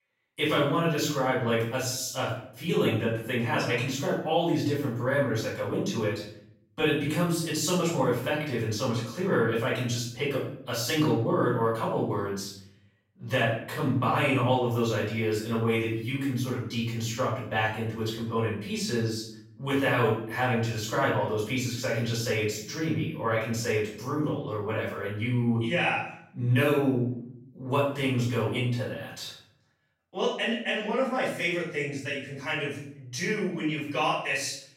if i want to describe like a, a feeling that the thing has i can describe all these different parameters that go into it but it becomes it's so much more effective and so much clearer if i can just pick a, a single word or a couple words that combine all of those ideas in a way that you can sort of deconstruct back into its component pieces without having to describe all those pieces because i can just say it's dreamy or i can say it's brutal or whatever and you yeah. know what things go into that well and and one of my favorite things that you can kind of do when you've got this